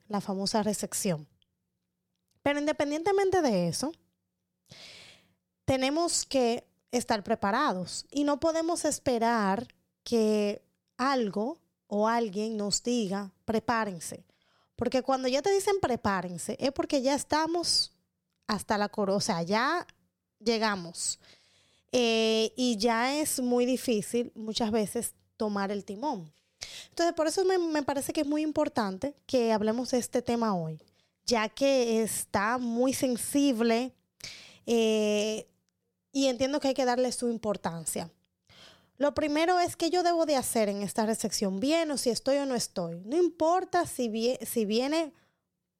la famosa recepción. Pero independientemente de eso, tenemos que estar preparados y no podemos esperar que algo o alguien nos diga prepárense. Porque cuando ya te dicen prepárense es porque ya estamos hasta la corona, o sea, ya llegamos. Eh, y ya es muy difícil muchas veces tomar el timón. Entonces, por eso me, me parece que es muy importante que hablemos de este tema hoy, ya que está muy sensible eh, y entiendo que hay que darle su importancia. Lo primero es que yo debo de hacer en esta recepción, bien o si estoy o no estoy. No importa si, vie- si viene